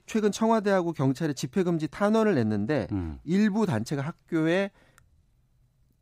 최근 청와대하고 경찰에 집회금지 탄원을 냈는데 음. 일부 단체가 학교에